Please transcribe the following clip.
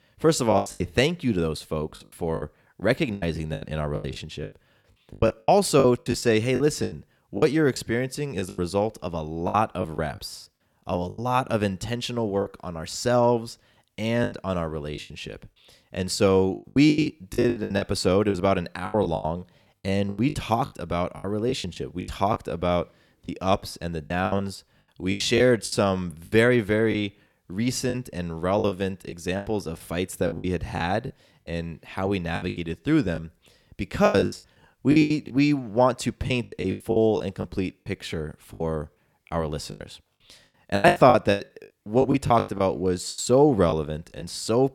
first of all say thank you to those folks for recognizing that in our relationship. But also to say hey listen, what you're experiencing is the result of a lot of reps, of a lot of intentional work on ourselves and on our relationship. And so we did an episode, it was about an hour long and we talked about our relationship. We talked about the ups and the downs we shared some very, very recent and relevant examples of fights that we had had and how we navigated through them because we, we want to paint a full and complete picture for our listeners. And I thought that what we talked about was so relevant and so